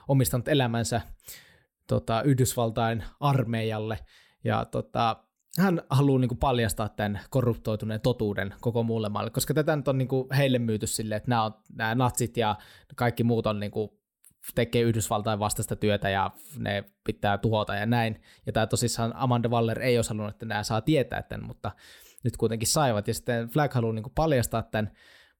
omistanut elämänsä tota, Yhdysvaltain armeijalle ja tota, hän haluaa niinku, paljastaa tämän korruptoituneen totuuden koko muulle maalle, koska tätä nyt on niinku, heille myytys sille, että nämä, on, nämä natsit ja kaikki muut on niinku, tekee Yhdysvaltain vastaista työtä ja ne pitää tuhota ja näin. Ja tämä tosissaan Amanda Waller ei olisi halunnut, että nämä saa tietää tämän, mutta nyt kuitenkin saivat. Ja sitten Flag haluaa niinku, paljastaa tämän